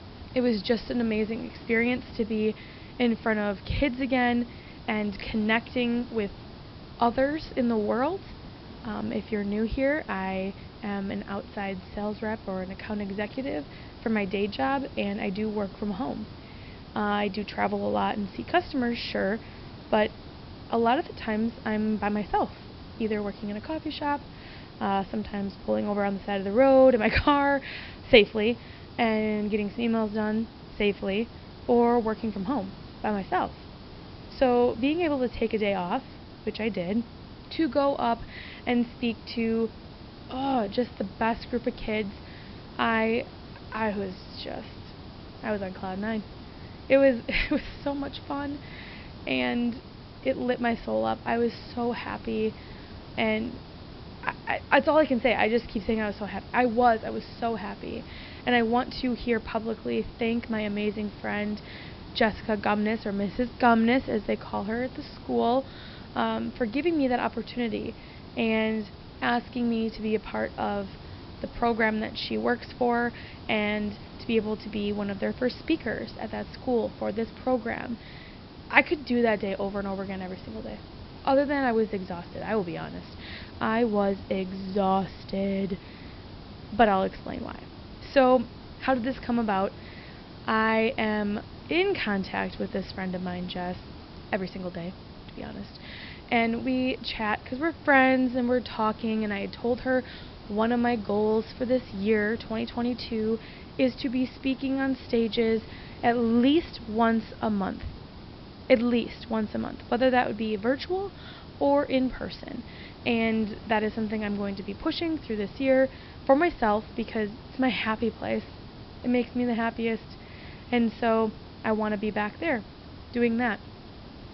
It was just an amazing experience to be in front of kids again and connecting with others in the world. Um, if you're new here, I am an outside sales rep or an account executive for my day job, and I do work from home. Uh, I do travel a lot and see customers, sure, but a lot of the times I'm by myself, either working in a coffee shop, uh, sometimes pulling over on the side of the road in my car safely, and getting some emails done safely, or working from home by myself. So being able to take a day off, which I did, to go up and speak to oh just the best group of kids i i was just i was on cloud nine it was it was so much fun and it lit my soul up i was so happy and i, I that's all i can say i just keep saying i was so happy i was i was so happy and i want to hear publicly thank my amazing friend jessica gumness or mrs gumness as they call her at the school um, for giving me that opportunity and asking me to be a part of the program that she works for and to be able to be one of their first speakers at that school for this program i could do that day over and over again every single day other than i was exhausted i will be honest i was exhausted but i'll explain why so how did this come about i am in contact with this friend of mine, Jess, every single day, to be honest. And we chat because we're friends and we're talking. And I had told her one of my goals for this year, 2022, is to be speaking on stages at least once a month, at least once a month, whether that would be virtual or in person. And that is something I'm going to be pushing through this year for myself because it's my happy place. It makes me the happiest. And so, I want to be back there doing that